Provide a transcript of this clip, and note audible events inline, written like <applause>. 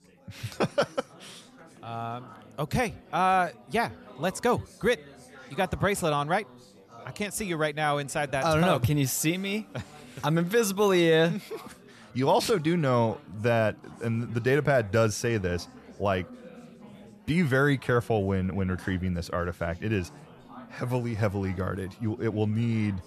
<laughs> um, okay, uh, yeah, let's go, grit. You got the bracelet on, right? I can't see you right now inside that. I don't tub. know. Can you see me? <laughs> I'm invisible, here. <laughs> You also do know that and the data pad does say this, like, be very careful when when retrieving this artifact. It is heavily heavily guarded. You It will need